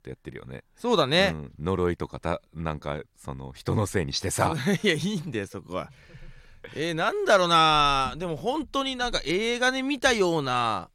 やってるよねそうだね、うん、呪いとかたなんかその人のせいにしてさ いやいいんだよそこはえ何、ー、だろうなー でも本当になんか映画で見たような